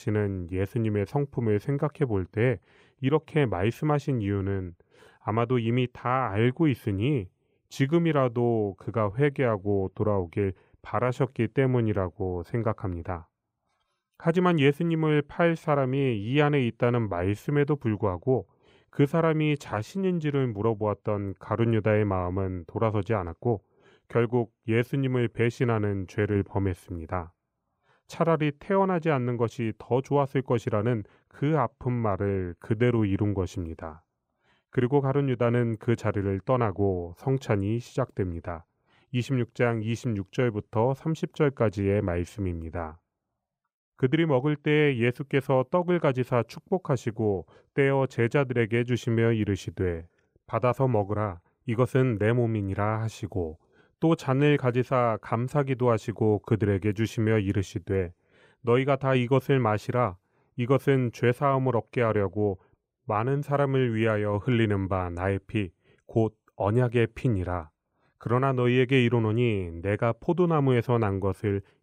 예수님의 성품을 생각해 볼때 이렇게 말씀하신 이유는 아마도 이미 다 알고 있으니 지금이라도 그가 회개하고 돌아오길 바라셨기 때문이라고 생각합니다. 하지만 예수님을 팔 사람이 이 안에 있다는 말씀에도 불구하고 그 사람이 자신인지를 물어보았던 가룟 유다의 마음은 돌아서지 않았고 결국 예수님을 배신하는 죄를 범했습니다. 차라리 태어나지 않는 것이 더 좋았을 것이라는 그 아픈 말을 그대로 이룬 것입니다. 그리고 가룬유다는 그 자리를 떠나고 성찬이 시작됩니다. 26장 26절부터 30절까지의 말씀입니다. 그들이 먹을 때 예수께서 떡을 가지사 축복하시고 떼어 제자들에게 주시며 이르시되 받아서 먹으라 이것은 내 몸이니라 하시고 또 잔을 가지사 감사기도 하시고 그들에게 주시며 이르시되 너희가 다 이것을 마시라 이것은 죄사함을 얻게 하려고 많은 사람을 위하여 흘리는 바 나의 피곧 언약의 피니라 그러나 너희에게 이르노니 내가 포도나무에서 난 것을